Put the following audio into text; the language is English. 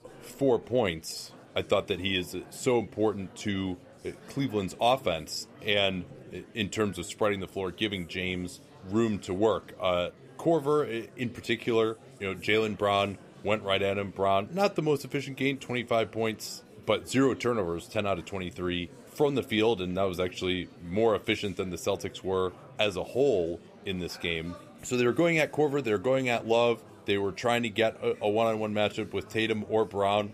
four points i thought that he is so important to cleveland's offense and in terms of spreading the floor giving james room to work corver uh, in particular you know jalen Braun went right at him Braun, not the most efficient game 25 points but zero turnovers 10 out of 23 from the field and that was actually more efficient than the celtics were as a whole in this game so they were going at corver they are going at love they were trying to get a one on one matchup with Tatum or Brown